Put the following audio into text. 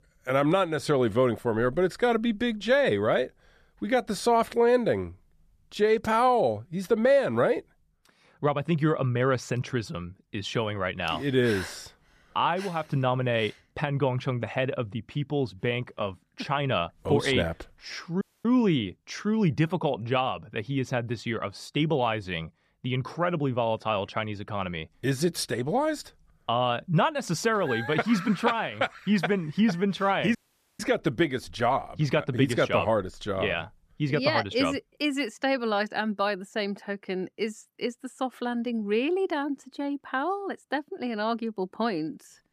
And I'm not necessarily voting for him here, but it's got to be Big J, right? We got the soft landing. Jay Powell. He's the man, right? Rob, I think your Americentrism is showing right now. It is. I will have to nominate Pan Gongcheng, the head of the People's Bank of China, for oh, a truly, truly difficult job that he has had this year of stabilizing the incredibly volatile Chinese economy. Is it stabilized? Uh, not necessarily, but he's been trying. he's been he's been trying. He's got the biggest job. He's got the biggest. job. He's got job. the hardest job. Yeah, he's got yeah, the hardest is, job. is it stabilized? And by the same token, is is the soft landing really down to Jay Powell? It's definitely an arguable point.